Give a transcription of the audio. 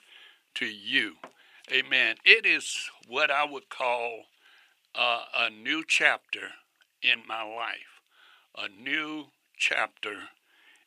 to you amen it is what i would call uh, a new chapter in my life a new chapter